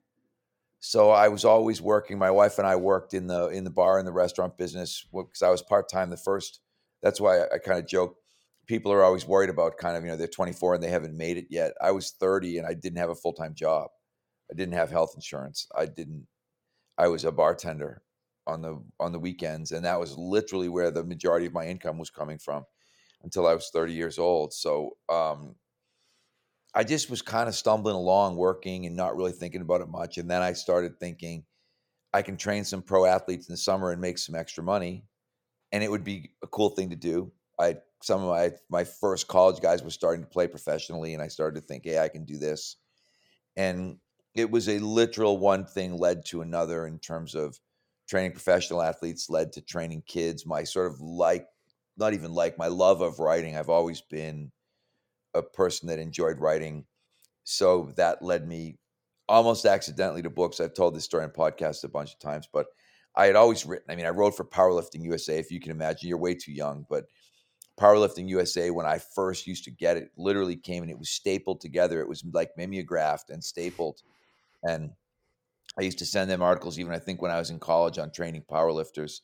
So I was always working. My wife and I worked in the in the bar and the restaurant business because I was part-time the first. That's why I, I kind of joke people are always worried about kind of, you know, they're 24 and they haven't made it yet. I was 30 and I didn't have a full-time job. I didn't have health insurance. I didn't I was a bartender on the on the weekends and that was literally where the majority of my income was coming from until I was 30 years old. So, um I just was kind of stumbling along working and not really thinking about it much and then I started thinking I can train some pro athletes in the summer and make some extra money and it would be a cool thing to do. I some of my my first college guys were starting to play professionally and I started to think, "Hey, I can do this." And it was a literal one thing led to another in terms of training professional athletes led to training kids. My sort of like not even like my love of writing. I've always been A person that enjoyed writing. So that led me almost accidentally to books. I've told this story on podcasts a bunch of times, but I had always written. I mean, I wrote for Powerlifting USA. If you can imagine, you're way too young, but Powerlifting USA, when I first used to get it, literally came and it was stapled together. It was like mimeographed and stapled. And I used to send them articles, even I think when I was in college on training powerlifters.